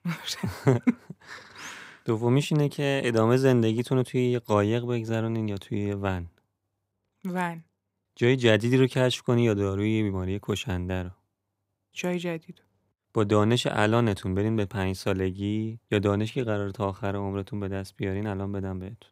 دومیش اینه که ادامه زندگیتون رو توی قایق بگذرونین یا توی ون ون جای جدیدی رو کشف کنی یا داروی بیماری کشنده رو جای جدید با دانش الانتون برین به پنج سالگی یا دانشی که قرار تا آخر عمرتون به دست بیارین الان بدم